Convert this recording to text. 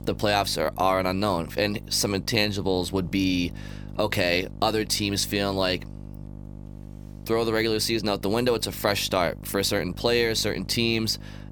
the playoffs are, are an unknown. And some intangibles would be okay, other teams feeling like throw the regular season out the window. It's a fresh start for a certain players, certain teams.